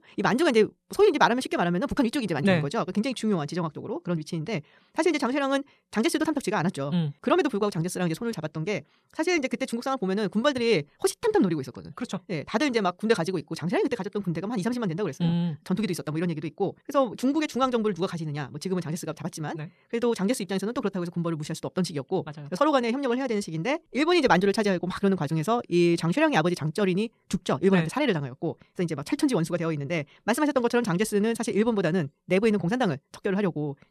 이 만주가 이제 소위 이제 말하면 쉽게 말하면은 북한 위쪽이 이제 만주인 네. 거죠. 그러니까 굉장히 중요한 지정학적으로 그런 위치인데, 사실 이제 장쉐랑은 장제스도 탐탁치가 않았죠. 음. 그럼에도 불구하고 장제스랑 이제 손을 잡았던 게. 사실, 이제, 그때 중국 상황 보면은, 군벌들이 허시탐탐 노리고 있었거든. 그렇죠. 예. 다들 이제 막 군대 가지고 있고, 장세랑이 그때 가졌던 군대가 한 2, 30만 된다 그랬어요. 음. 전투기도 있었다, 뭐 이런 얘기도 있고. 그래서 중국의 중앙정부를 누가 가지느냐. 뭐 지금은 장제스가 잡았지만. 네. 그래도 장제스 입장에서는 또 그렇다고 해서 군벌을 무시할 수도 없던 시기였고. 맞아요. 서로 간에 협력을 해야 되는 시기인데, 일본이 이제 만주를 차지하고 막 그러는 과정에서 이장세량의 아버지 장절인이 죽죠. 일본한테 살해를 당하였고, 그래서 이제 막 철천지 원수가 되어 있는데, 말씀하셨던 것처럼 장제스는 사실 일본보다는 내부에 있는 공산당을 척결을 하려고